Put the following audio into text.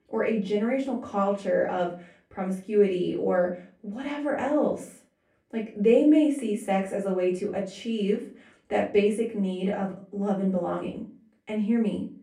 or a generational culture of promiscuity or whatever else, like they may see sex as a way to achieve that basic need of love and belonging. And hear me,